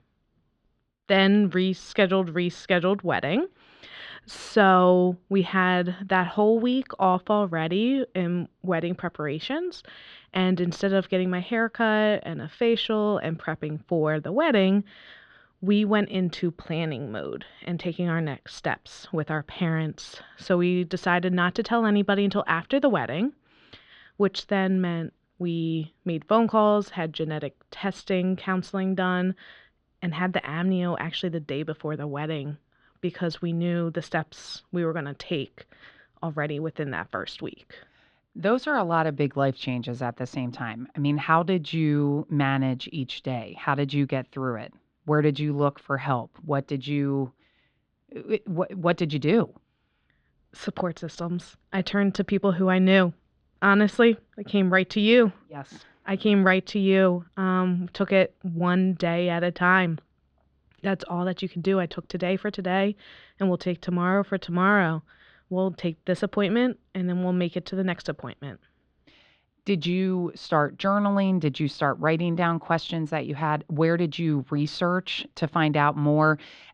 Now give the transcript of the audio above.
then rescheduled, rescheduled wedding. So we had that whole week off already in wedding preparations. And instead of getting my haircut and a facial and prepping for the wedding, we went into planning mode and taking our next steps with our parents. So, we decided not to tell anybody until after the wedding, which then meant we made phone calls, had genetic testing, counseling done, and had the amnio actually the day before the wedding because we knew the steps we were going to take already within that first week. Those are a lot of big life changes at the same time. I mean, how did you manage each day? How did you get through it? where did you look for help? What did you, what, what did you do? Support systems. I turned to people who I knew. Honestly, I came right to you. Yes. I came right to you. Um, took it one day at a time. That's all that you can do. I took today for today and we'll take tomorrow for tomorrow. We'll take this appointment and then we'll make it to the next appointment did you start journaling did you start writing down questions that you had where did you research to find out more